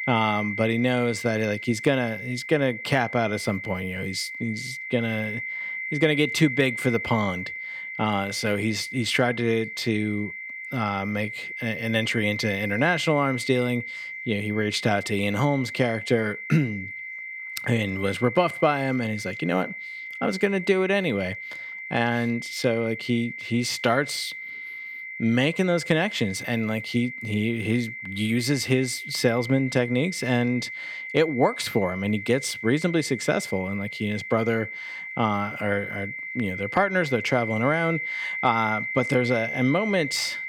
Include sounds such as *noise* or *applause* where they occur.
um, but he knows that like he's gonna he's gonna cap out at some point. You know he's he's gonna he's gonna get too big for the pond. Uh, so he's he's tried to, to uh, make a, an entry into international arms dealing. You know he reached out to Ian Holmes' character *clears throat* and was rebuffed by him. And he's like, you know what, I was gonna do it anyway and so like he he starts making those connections and like he he he uses his salesman techniques and it works for him and he gets reasonably successful and like he and his brother uh, are, are you know they're partners they're traveling around uh, but there's a, a moment